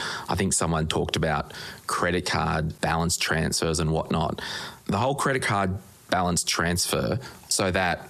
I think someone talked about credit card balance transfers and whatnot. The whole credit card balance transfer, so that